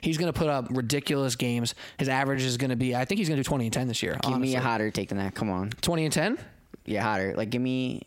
he's going to put up ridiculous games his average is going to be i think he's going to do 20 and 10 this year give honestly. me a hotter take than that come on 20 and 10 yeah hotter like give me